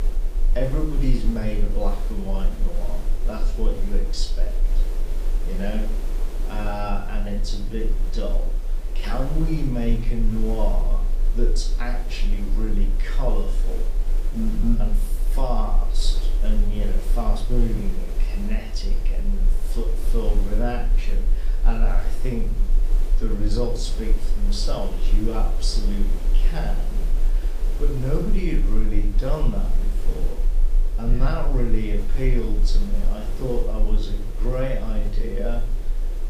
Everybody's made a black and white noir. That's what you expect, you know, uh, and it's a bit dull. Can we make a noir that's actually really colourful? -hmm. And fast, and you know, fast moving and kinetic and filled with action. And I think the results speak for themselves. You absolutely can, but nobody had really done that before, and that really appealed to me. I thought that was a great idea.